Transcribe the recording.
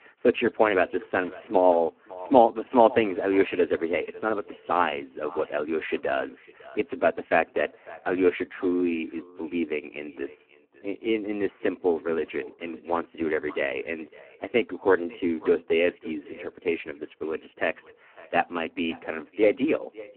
so to your point about this son kind of small Small the small things Alyosha does every day. It's not about the size of what Alyosha does. It's about the fact that Alyosha truly is believing in this in, in this simple religion and wants to do it every day. And I think according to Dostoevsky's interpretation of this religious text, that might be kind of the ideal.